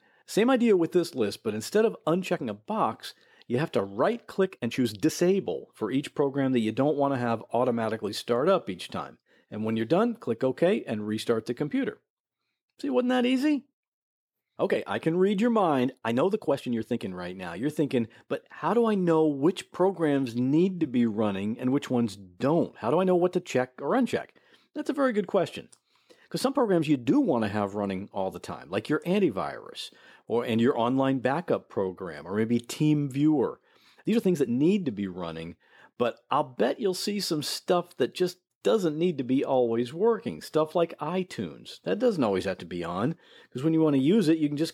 Same idea with this list, but instead of unchecking a box, you have to right click and choose disable for each program that you don't want to have automatically start up each time. And when you're done, click OK and restart the computer. See, wasn't that easy? Okay, I can read your mind. I know the question you're thinking right now. You're thinking, but how do I know which programs need to be running and which ones don't? How do I know what to check or uncheck? That's a very good question. Because some programs you do want to have running all the time, like your antivirus or and your online backup program, or maybe Team Viewer. These are things that need to be running, but I'll bet you'll see some stuff that just doesn't need to be always working. Stuff like iTunes, that doesn't always have to be on because when you want to use it, you can just